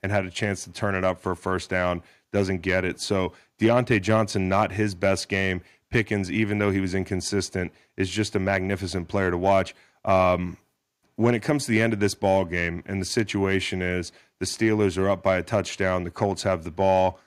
and had a chance to turn it up for a first down. Doesn't get it. So. Deontay Johnson, not his best game. Pickens, even though he was inconsistent, is just a magnificent player to watch. Um, when it comes to the end of this ball game, and the situation is the Steelers are up by a touchdown. The Colts have the ball.